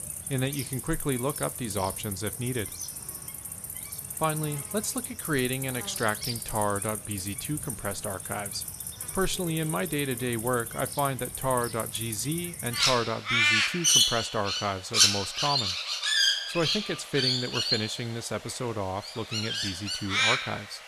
in that you can quickly look up these options if needed. Finally, let's look at creating and extracting tar.bz2 compressed archives. Personally, in my day to day work, I find that tar.gz and tar.bz2 compressed archives are the most common. So I think it's fitting that we're finishing this episode off looking at bz2 archives.